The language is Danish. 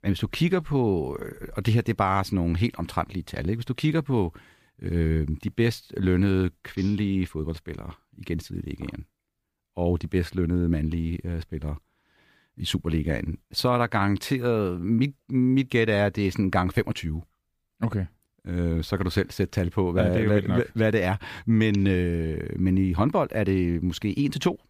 men hvis du kigger på, og det her det er bare sådan nogle helt omtrentlige tal, hvis du kigger på øh, de bedst lønnede kvindelige fodboldspillere i genstillingen og de bedst lønnede mandlige øh, spillere i Superligaen, så er der garanteret, mit, mit gæt er, at det er sådan gang 25. Okay så kan du selv sætte tal på, hvad, ja, det er hvad, hvad det er. Men, øh, men i håndbold er det måske 1-2.